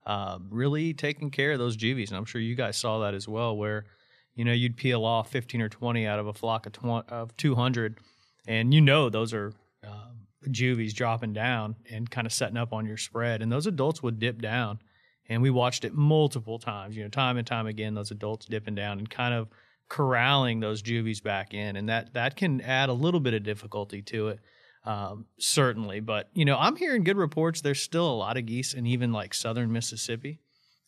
Uh, really taking care of those juvies, and I'm sure you guys saw that as well, where you know you'd peel off fifteen or twenty out of a flock of, tw- of two hundred, and you know those are uh juvies dropping down and kind of setting up on your spread, and those adults would dip down, and we watched it multiple times you know time and time again, those adults dipping down and kind of corralling those juvies back in and that that can add a little bit of difficulty to it um certainly but you know i'm hearing good reports there's still a lot of geese and even like southern mississippi